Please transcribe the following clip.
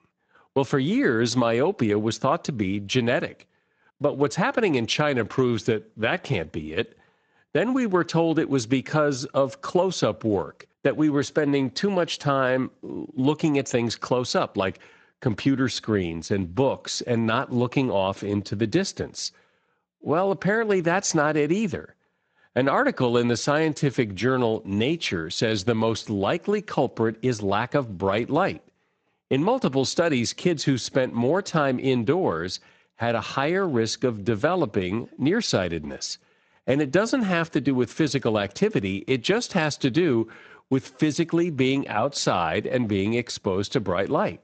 Well, for years, myopia was thought to be genetic. But what's happening in China proves that that can't be it. Then we were told it was because of close up work, that we were spending too much time looking at things close up, like Computer screens and books, and not looking off into the distance. Well, apparently, that's not it either. An article in the scientific journal Nature says the most likely culprit is lack of bright light. In multiple studies, kids who spent more time indoors had a higher risk of developing nearsightedness. And it doesn't have to do with physical activity, it just has to do with physically being outside and being exposed to bright light.